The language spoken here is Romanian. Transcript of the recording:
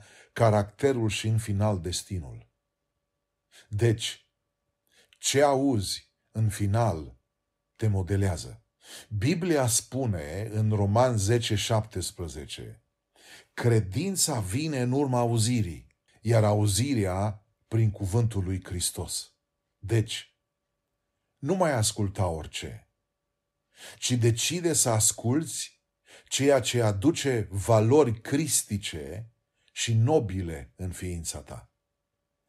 caracterul și în final destinul. Deci ce auzi în final te modelează. Biblia spune în Roman 10:17 Credința vine în urma auzirii, iar auzirea prin cuvântul lui Hristos. Deci nu mai asculta orice, ci decide să asculți ceea ce aduce valori cristice și nobile în ființa ta.